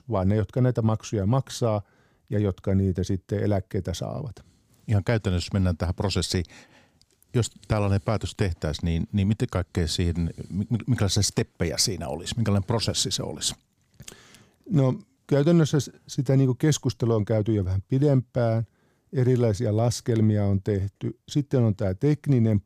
vaan ne, jotka näitä maksuja maksaa ja jotka niitä sitten eläkkeitä saavat. Ihan käytännössä, mennään tähän prosessiin, jos tällainen päätös tehtäisiin, niin, niin miten kaikkea siihen, minkälaisia steppejä siinä olisi, minkälainen prosessi se olisi? No Käytännössä sitä keskustelua on käyty jo vähän pidempään, erilaisia laskelmia on tehty. Sitten on tämä tekninen